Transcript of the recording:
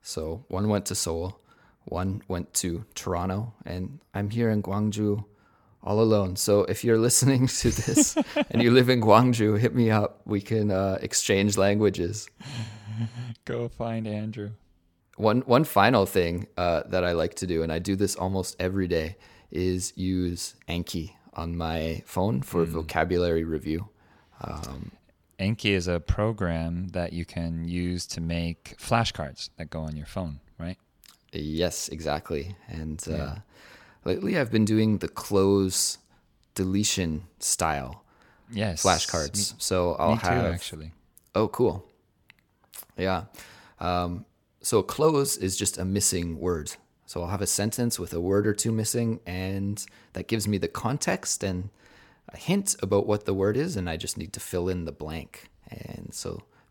So one went to Seoul, one went to Toronto, and I'm here in Guangzhou all alone. So if you're listening to this and you live in Guangzhou, hit me up. We can uh, exchange languages. Go find Andrew. One, one final thing uh, that I like to do, and I do this almost every day, is use Anki on my phone for mm. vocabulary review. Um, Enki is a program that you can use to make flashcards that go on your phone, right? Yes, exactly. And yeah. uh, lately, I've been doing the close deletion style yes, flashcards. Me, so I'll me have too, actually. Oh, cool! Yeah, um, so close is just a missing word. So I'll have a sentence with a word or two missing, and that gives me the context and. A hint about what the word is, and I just need to fill in the blank. And so, I've